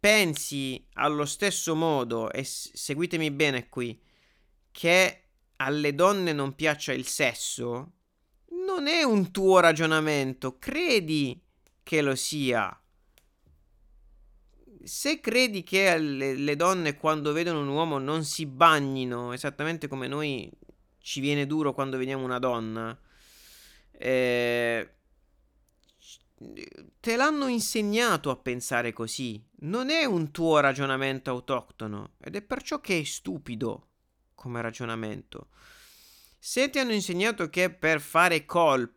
pensi allo stesso modo, e seguitemi bene qui, che. Alle donne non piaccia il sesso non è un tuo ragionamento, credi che lo sia? Se credi che alle, le donne, quando vedono un uomo, non si bagnino esattamente come noi ci viene duro quando vediamo una donna, eh, te l'hanno insegnato a pensare così non è un tuo ragionamento autoctono ed è perciò che è stupido come ragionamento se ti hanno insegnato che per fare